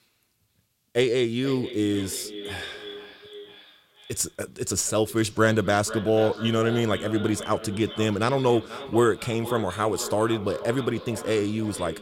AAU is. It's, it's a selfish brand of basketball, you know what I mean? Like, everybody's out to get them, and I don't know where it came from or how it started, but everybody thinks AAU is, like,